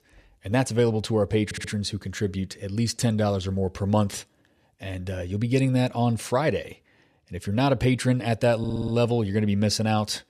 and that's available to our patrons who contribute at least $10 or more per month. And uh, you'll be getting that on Friday. And if you're not a patron at that level, you're going to be missing out.